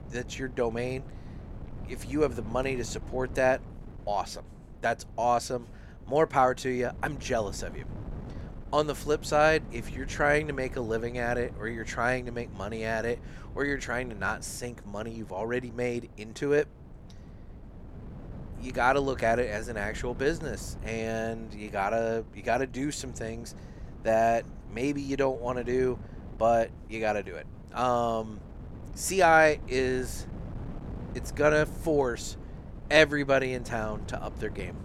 that's your domain if you have the money to support that awesome that's awesome more power to you I'm jealous of you on the flip side if you're trying to make a living at it or you're trying to make money at it or you're trying to not sink money you've already made into it you got to look at it as an actual business and you got to you got to do some things that Maybe you don't want to do, but you got to do it. Um, CI is, it's going to force everybody in town to up their game.